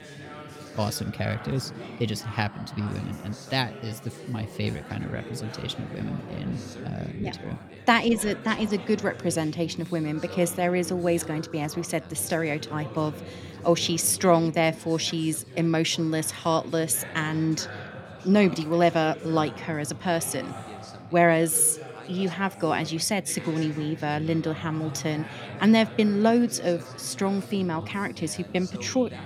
awesome characters they just happen to be women and that is the, my favorite kind of representation of women in uh, yeah. material that is, a, that is a good representation of women because there is always going to be, as we've said, the stereotype of, oh, she's strong, therefore she's emotionless, heartless, and nobody will ever like her as a person. Whereas you have got, as you said, Sigourney Weaver, Lyndall Hamilton, and there have been loads of strong female characters who've been